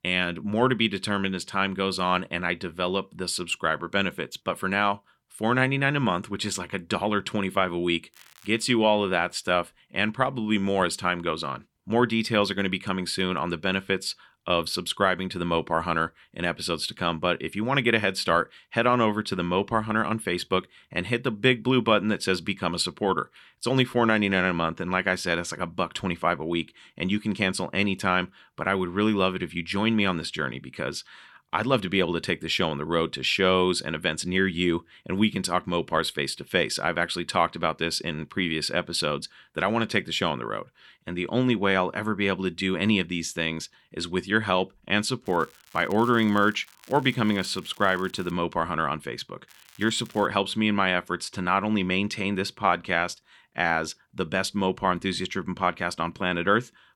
and more to be determined as time goes on and I develop the subscriber benefits. But for now, $4.99 a month which is like $1.25 a week gets you all of that stuff and probably more as time goes on more details are going to be coming soon on the benefits of subscribing to the mopar hunter in episodes to come but if you want to get a head start head on over to the mopar hunter on facebook and hit the big blue button that says become a supporter it's only $4.99 a month and like i said it's like a buck 25 a week and you can cancel anytime but i would really love it if you join me on this journey because I'd love to be able to take the show on the road to shows and events near you, and we can talk Mopars face to face. I've actually talked about this in previous episodes that I want to take the show on the road. And the only way I'll ever be able to do any of these things is with your help and support by ordering merch or becoming a subscriber to the Mopar Hunter on Facebook. Your support helps me in my efforts to not only maintain this podcast as the best Mopar enthusiast driven podcast on planet Earth.